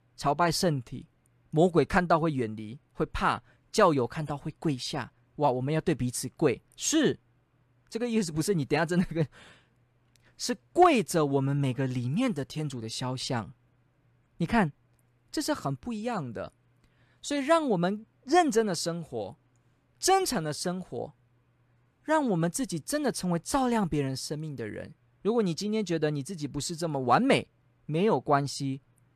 朝拜圣体，魔鬼看到会远离，会怕；教友看到会跪下，哇，我们要对彼此跪，是这个意思不是？你等下真的跟是跪着我们每个里面的天主的肖像，你看。这是很不一样的，所以让我们认真的生活，真诚的生活，让我们自己真的成为照亮别人生命的人。如果你今天觉得你自己不是这么完美，没有关系